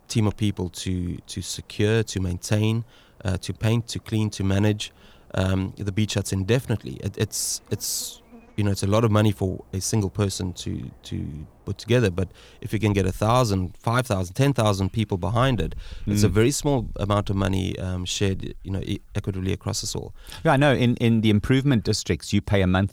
team of people to, to secure, to maintain, uh, to paint, to clean, to manage. Um, the beach hut's indefinitely. It, it's it's you know it's a lot of money for a single person to to put together. But if you can get a thousand, five thousand, ten thousand people behind it, mm-hmm. it's a very small amount of money um, shared you know e- equitably across us all. Yeah, I know. In, in the improvement districts, you pay a